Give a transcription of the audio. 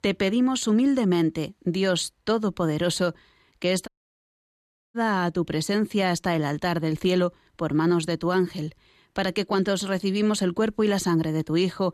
Te pedimos humildemente, Dios Todopoderoso, que esta llevada a tu presencia hasta el altar del cielo por manos de tu ángel, para que cuantos recibimos el cuerpo y la sangre de tu Hijo